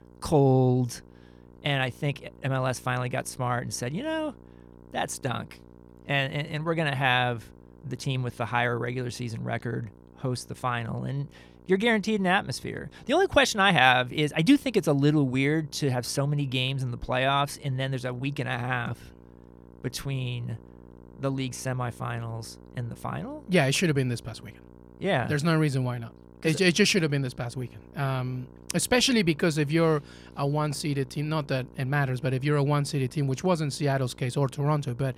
cold. And I think MLS finally got smart and said, you know, that's dunk. And, and and we're gonna have the team with the higher regular season record host the final. And you're guaranteed an atmosphere. The only question I have is I do think it's a little weird to have so many games in the playoffs and then there's a week and a half between the league semifinals and the final? Yeah, it should have been this past weekend. Yeah. There's no reason why not. It, it, it just should have been this past weekend. Um, especially because if you're a one seeded team, not that it matters, but if you're a one seeded team, which wasn't Seattle's case or Toronto, but